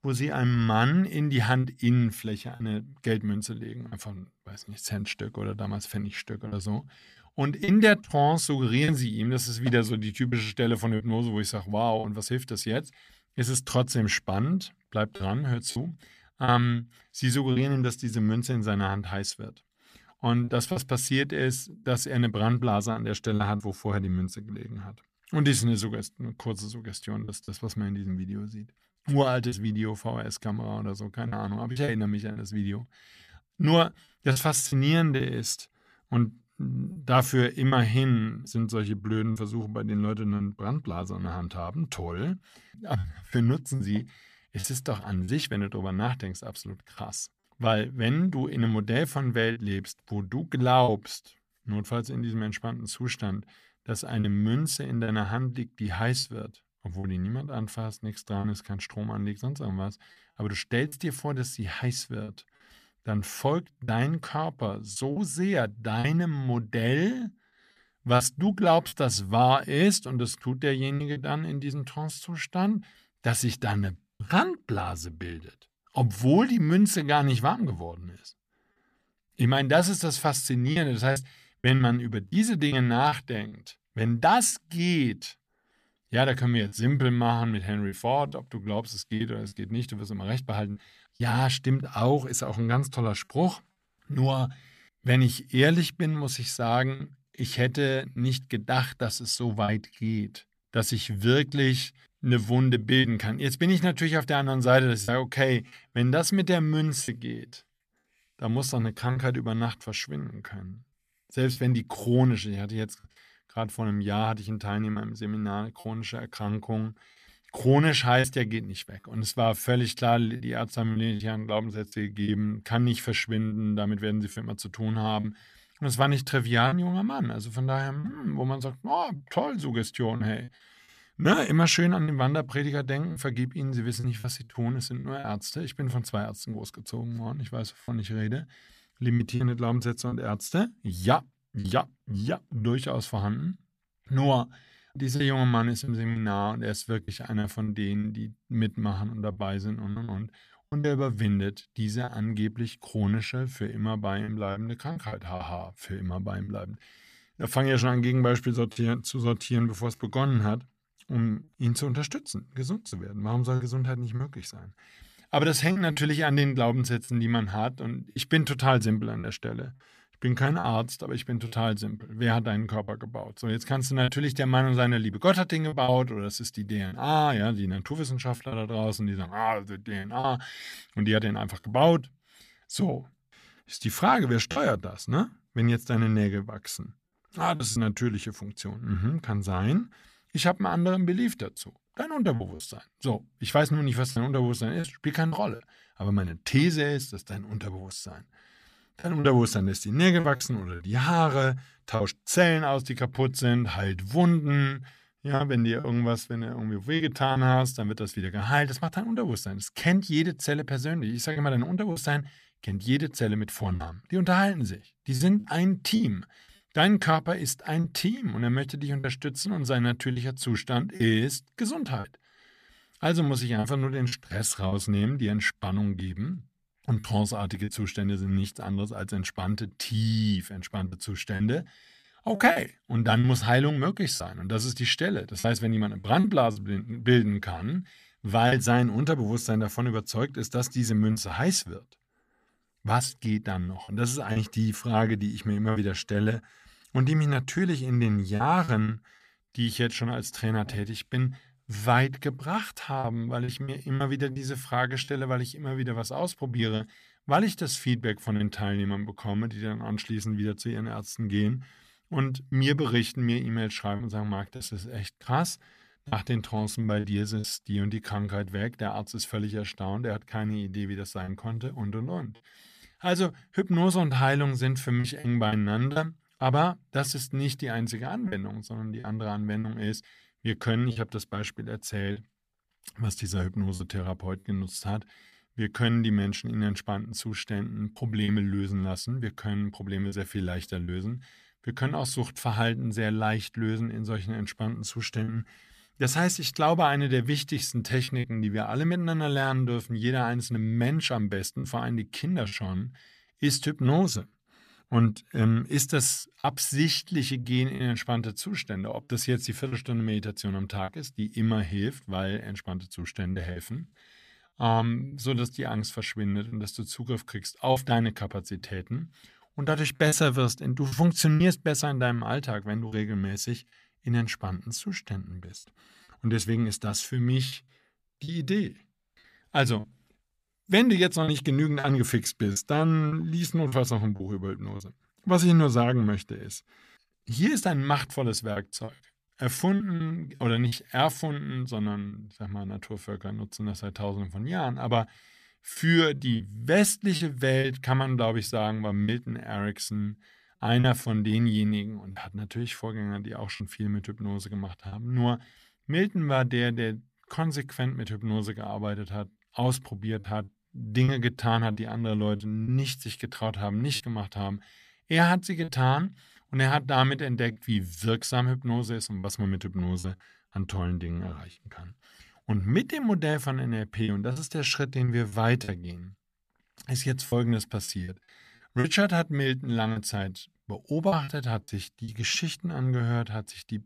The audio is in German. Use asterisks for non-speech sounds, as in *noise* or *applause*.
wo Sie einem Mann in die Handinnenfläche eine Geldmünze legen? Einfach, weiß nicht, Centstück oder damals Pfennigstück oder so. Und in der Trance suggerieren Sie ihm, das ist wieder so die typische Stelle von Hypnose, wo ich sage, wow, und was hilft das jetzt? Es ist trotzdem spannend, bleibt dran, hör zu. Ähm, Sie suggerieren ihm, dass diese Münze in seiner Hand heiß wird. Und das, was passiert ist, dass er eine Brandblase an der Stelle hat, wo vorher die Münze gelegen hat und dies ist eine, Suggest- eine kurze Suggestion das das was man in diesem Video sieht uraltes Video VHS Kamera oder so keine Ahnung aber ich erinnere mich an das Video nur das Faszinierende ist und dafür immerhin sind solche blöden Versuche bei den Leuten einen Brandblase in der Hand haben toll aber dafür nutzen sie es ist doch an sich wenn du darüber nachdenkst absolut krass weil wenn du in einem Modell von Welt lebst wo du glaubst Notfalls in diesem entspannten Zustand dass eine Münze in deiner Hand liegt, die heiß wird, obwohl die niemand anfasst, nichts dran ist, kein Strom anliegt, sonst irgendwas. Aber du stellst dir vor, dass sie heiß wird, dann folgt dein Körper so sehr deinem Modell, was du glaubst, das wahr ist, und das tut derjenige dann in diesem Transzustand, dass sich dann eine Brandblase bildet, obwohl die Münze gar nicht warm geworden ist. Ich meine, das ist das Faszinierende. Das heißt, wenn man über diese Dinge nachdenkt, wenn das geht, ja, da können wir jetzt simpel machen mit Henry Ford, ob du glaubst, es geht oder es geht nicht, du wirst immer recht behalten. Ja, stimmt auch, ist auch ein ganz toller Spruch. Nur, wenn ich ehrlich bin, muss ich sagen, ich hätte nicht gedacht, dass es so weit geht, dass ich wirklich eine Wunde bilden kann. Jetzt bin ich natürlich auf der anderen Seite, dass ich sage, okay, wenn das mit der Münze geht, da muss doch eine Krankheit über Nacht verschwinden können. Selbst wenn die chronische, die hatte ich hatte jetzt gerade vor einem Jahr hatte ich einen Teilnehmer im Seminar, eine chronische Erkrankung. Chronisch heißt, der geht nicht weg. Und es war völlig klar, die Ärzte haben mir Glaubenssätze gegeben, kann nicht verschwinden, damit werden sie für immer zu tun haben. Und es war nicht trivial, ein junger Mann. Also von daher, hm, wo man sagt, oh, toll Suggestion, hey. Ne, immer schön an den Wanderprediger denken, vergib ihnen, sie wissen nicht, was sie tun, es sind nur Ärzte. Ich bin von zwei Ärzten großgezogen worden, ich weiß, wovon ich rede. Limitierende Glaubenssätze und Ärzte? Ja, ja, ja, durchaus vorhanden. Nur, dieser junge Mann ist im Seminar und er ist wirklich einer von denen, die mitmachen und dabei sind und und und. Und er überwindet diese angeblich chronische, für immer bei ihm bleibende Krankheit. Haha, *laughs* für immer bei ihm bleiben. Er ich ja schon an, Gegenbeispiel sortieren, zu sortieren, bevor es begonnen hat, um ihn zu unterstützen, gesund zu werden. Warum soll Gesundheit nicht möglich sein? Aber das hängt natürlich an den Glaubenssätzen, die man hat. Und ich bin total simpel an der Stelle. Ich bin kein Arzt, aber ich bin total simpel. Wer hat deinen Körper gebaut? So, jetzt kannst du natürlich der Meinung sein, der Liebe Gott hat den gebaut oder das ist die DNA. Ja, die Naturwissenschaftler da draußen die sagen, ah, die DNA und die hat den einfach gebaut. So ist die Frage, wer steuert das? Ne? Wenn jetzt deine Nägel wachsen, ah, das ist eine natürliche Funktion, mhm, kann sein. Ich habe einen anderen Belief dazu. Dein Unterbewusstsein. So, ich weiß nur nicht, was dein Unterbewusstsein ist, spielt keine Rolle. Aber meine These ist, dass dein Unterbewusstsein. Dein Unterbewusstsein lässt die Nägel gewachsen oder die Haare, tauscht Zellen aus, die kaputt sind, heilt Wunden. Ja, wenn dir irgendwas, wenn du irgendwie wehgetan hast, dann wird das wieder geheilt. Das macht dein Unterbewusstsein. Es kennt jede Zelle persönlich. Ich sage immer, dein Unterbewusstsein kennt jede Zelle mit Vornamen. Die unterhalten sich. Die sind ein Team. Dein Körper ist ein Team und er möchte dich unterstützen und sein natürlicher Zustand ist Gesundheit. Also muss ich einfach nur den Stress rausnehmen, die Entspannung geben. Und tranceartige Zustände sind nichts anderes als entspannte, tief entspannte Zustände. Okay, und dann muss Heilung möglich sein und das ist die Stelle. Das heißt, wenn jemand eine Brandblase bilden kann, weil sein Unterbewusstsein davon überzeugt ist, dass diese Münze heiß wird. Was geht dann noch? Und das ist eigentlich die Frage, die ich mir immer wieder stelle und die mich natürlich in den Jahren, die ich jetzt schon als Trainer tätig bin, weit gebracht haben, weil ich mir immer wieder diese Frage stelle, weil ich immer wieder was ausprobiere, weil ich das Feedback von den Teilnehmern bekomme, die dann anschließend wieder zu ihren Ärzten gehen und mir berichten, mir E-Mails schreiben und sagen: Marc, das ist echt krass. Nach den Trancen bei dir ist die und die Krankheit weg. Der Arzt ist völlig erstaunt, er hat keine Idee, wie das sein konnte, und und und. Also Hypnose und Heilung sind für mich eng beieinander, aber das ist nicht die einzige Anwendung, sondern die andere Anwendung ist, wir können, ich habe das Beispiel erzählt, was dieser Hypnosetherapeut genutzt hat. Wir können die Menschen in entspannten Zuständen Probleme lösen lassen, wir können Probleme sehr viel leichter lösen. Wir können auch Suchtverhalten sehr leicht lösen in solchen entspannten Zuständen. Das heißt, ich glaube, eine der wichtigsten Techniken, die wir alle miteinander lernen dürfen, jeder einzelne Mensch am besten, vor allem die Kinder schon, ist Hypnose. Und ähm, ist das absichtliche Gehen in entspannte Zustände. Ob das jetzt die Viertelstunde Meditation am Tag ist, die immer hilft, weil entspannte Zustände helfen. Ähm, so dass die Angst verschwindet und dass du Zugriff kriegst auf deine Kapazitäten und dadurch besser wirst. Du funktionierst besser in deinem Alltag, wenn du regelmäßig in entspannten Zuständen bist. Und deswegen ist das für mich die Idee. Also, wenn du jetzt noch nicht genügend angefixt bist, dann lies notfalls noch ein Buch über Hypnose. Was ich nur sagen möchte ist, hier ist ein machtvolles Werkzeug, erfunden oder nicht erfunden, sondern, ich sag mal, Naturvölker nutzen das seit Tausenden von Jahren, aber für die westliche Welt kann man, glaube ich, sagen, war Milton Erickson, einer von denjenigen, und er hat natürlich Vorgänger, die auch schon viel mit Hypnose gemacht haben. Nur Milton war der, der konsequent mit Hypnose gearbeitet hat, ausprobiert hat, Dinge getan hat, die andere Leute nicht sich getraut haben, nicht gemacht haben. Er hat sie getan und er hat damit entdeckt, wie wirksam Hypnose ist und was man mit Hypnose an tollen Dingen erreichen kann. Und mit dem Modell von NLP, und das ist der Schritt, den wir weitergehen, ist jetzt Folgendes passiert. Richard hat Milton lange Zeit beobachtet, hat sich die Geschichten angehört, hat sich die